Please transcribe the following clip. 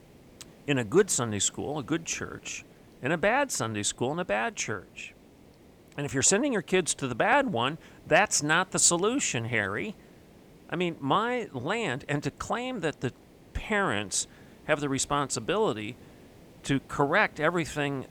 in a good Sunday school, a good church, and a bad Sunday school, and a bad church. And if you're sending your kids to the bad one, that's not the solution, Harry. I mean, my land, and to claim that the parents have the responsibility to correct everything